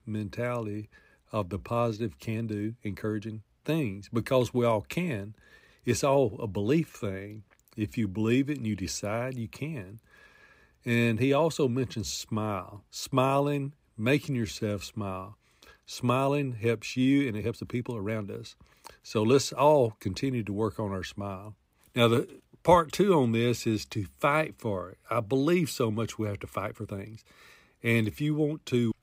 mentality of the positive can do encouraging things because we all can it's all a belief thing if you believe it and you decide you can and he also mentions smile smiling making yourself smile Smiling helps you and it helps the people around us. So let's all continue to work on our smile. Now, the part two on this is to fight for it. I believe so much we have to fight for things. And if you want to